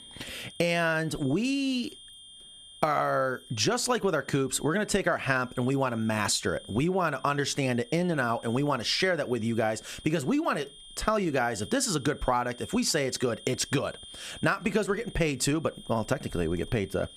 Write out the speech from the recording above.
and we. Are just like with our coops, we're gonna take our hemp and we want to master it. We want to understand it in and out, and we want to share that with you guys because we want to tell you guys if this is a good product, if we say it's good, it's good. Not because we're getting paid to, but well, technically, we get paid to